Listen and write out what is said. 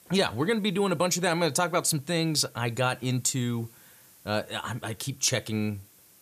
yeah we're gonna be doing a bunch of that i'm gonna talk about some things i got into uh, i keep checking